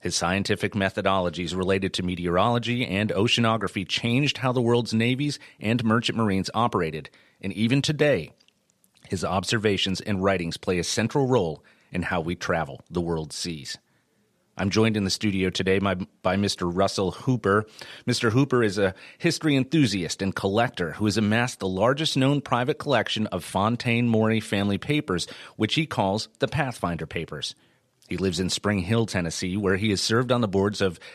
His scientific methodologies related to meteorology and oceanography changed how the world's navies and merchant marines operated, and even today, his observations and writings play a central role in how we travel the world's seas i'm joined in the studio today by, by mr russell hooper mr hooper is a history enthusiast and collector who has amassed the largest known private collection of fontaine mori family papers which he calls the pathfinder papers he lives in spring hill tennessee where he has served on the boards of